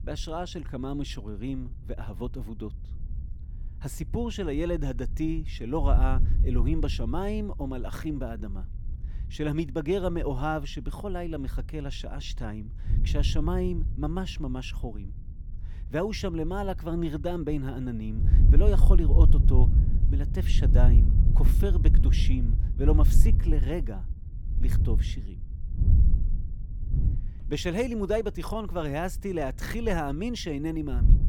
בהשראה של כמה משוררים ואהבות אבודות. הסיפור של הילד הדתי שלא ראה אלוהים בשמיים או מלאכים באדמה. של המתבגר המאוהב שבכל לילה מחכה לשעה שתיים, כשהשמיים ממש ממש חורים. וההוא שם למעלה כבר נרדם בין העננים, ולא יכול לראות אותו מלטף שדיים, כופר בקדושים, ולא מפסיק לרגע לכתוב שירים. בשלהי לימודיי בתיכון כבר העזתי להתחיל להאמין שאינני מאמין.